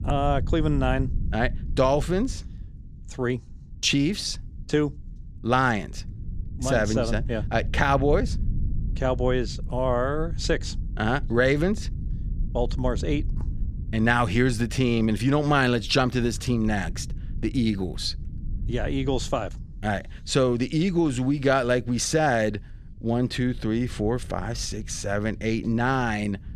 uh cleveland nine all right dolphins three chiefs two lions, lions seven, seven. seven yeah right. cowboys cowboys are six uh uh-huh. ravens baltimore's eight and now here's the team. And if you don't mind, let's jump to this team next the Eagles. Yeah, Eagles five. All right. So the Eagles, we got, like we said, one, two, three, four, five, six, seven, eight, nine.